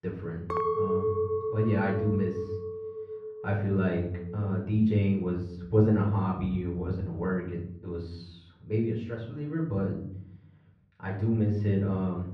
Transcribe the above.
difference. Um, but yeah, I do miss I feel like uh DJing was, wasn't a hobby, it wasn't a work. It it was maybe a stress reliever, but I do miss it. Um,